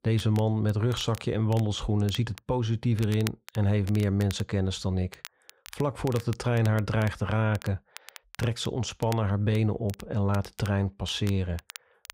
Deze man met rugzakje en wandelschoenen ziet het positiever in en heeft meer mensenkennis dan ik. Vlak voordat de trein haar dreigt te raken, trekt ze ontspannen haar benen op en laat de trein passeren.